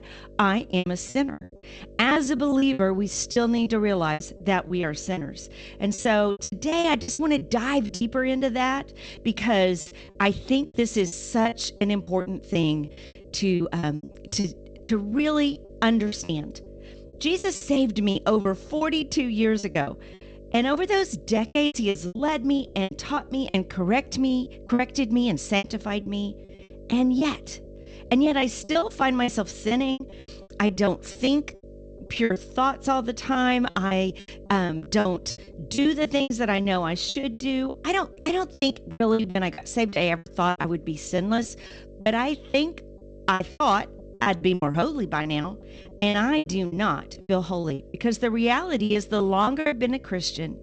I am a sinner. As a believer, we still need to realize that we are sinners. And so today I just want to dive deeper into that because I think this is such an important thing to um to, to really understand. Jesus saved me over 42 years ago and over those decades he has led me and taught me and corrected me corrected me and sanctified me and yet and yet i still find myself sinning i don't think pure thoughts all the time i um, don't do the things that i know i should do i don't i don't think really when i got saved i ever thought i would be sinless but i think i thought i'd be more holy by now and i do not feel holy because the reality is the longer i've been a christian